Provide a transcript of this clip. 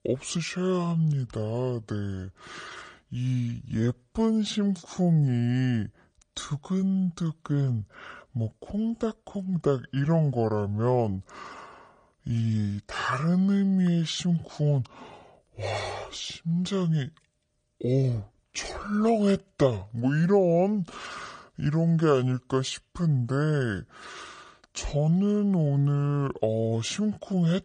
없으셔야 합니다 네 이~ 예쁜 심쿵이 두근두근 뭐~ 콩닥콩닥 이런 거라면 이~ 다른 의미의 심쿵은 와 심장이 어 철렁했다. 뭐, 이런, 이런 게 아닐까 싶은데, 저는 오늘, 어,